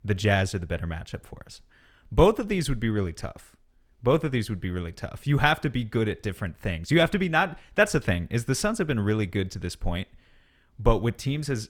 the Jazz are the better matchup for us. Both of these would be really tough. Both of these would be really tough. You have to be good at different things. You have to be not. That's the thing is the Suns have been really good to this point. But with teams as